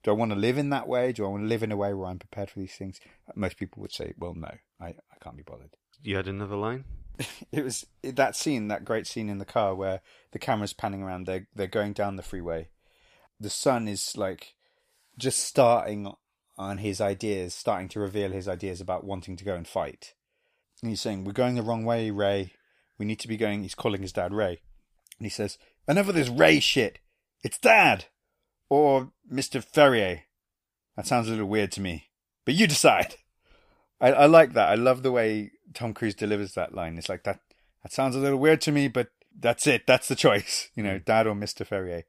Do I want to live in that way? Do I want to live in a way where I'm prepared for these things? Most people would say, well, no, I, I can't be bothered. You had another line. It was that scene, that great scene in the car where the camera's panning around, they're, they're going down the freeway. The sun is like just starting on his ideas, starting to reveal his ideas about wanting to go and fight. And he's saying, We're going the wrong way, Ray. We need to be going. He's calling his dad Ray. And he says, Whenever there's Ray shit, it's dad or Mr. Ferrier. That sounds a little weird to me, but you decide. I, I like that. I love the way Tom Cruise delivers that line. It's like that, that sounds a little weird to me, but that's it. That's the choice. You know, mm. dad or Mr. Ferrier.